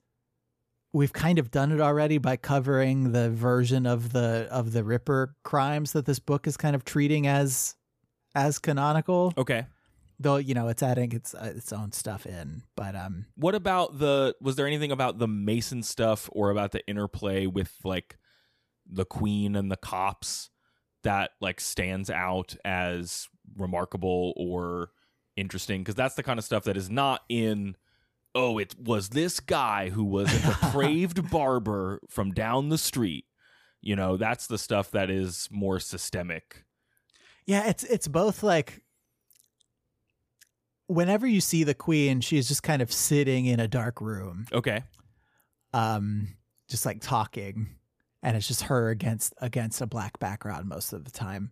We've kind of done it already by covering the version of the of the Ripper crimes that this book is kind of treating as as canonical. Okay, though you know it's adding its uh, its own stuff in. But um, what about the? Was there anything about the Mason stuff or about the interplay with like the Queen and the cops that like stands out as remarkable or interesting? Because that's the kind of stuff that is not in oh it was this guy who was a depraved barber from down the street you know that's the stuff that is more systemic yeah it's, it's both like whenever you see the queen she's just kind of sitting in a dark room okay um just like talking and it's just her against against a black background most of the time